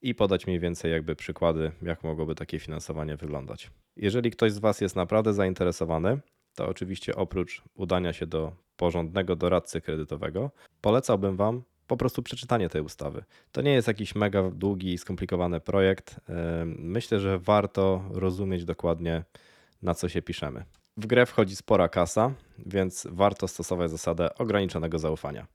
i podać mniej więcej, jakby przykłady, jak mogłoby takie finansowanie wyglądać. Jeżeli ktoś z Was jest naprawdę zainteresowany, to oczywiście oprócz udania się do porządnego doradcy kredytowego, polecałbym Wam. Po prostu przeczytanie tej ustawy. To nie jest jakiś mega długi, skomplikowany projekt. Myślę, że warto rozumieć dokładnie, na co się piszemy. W grę wchodzi spora kasa, więc warto stosować zasadę ograniczonego zaufania.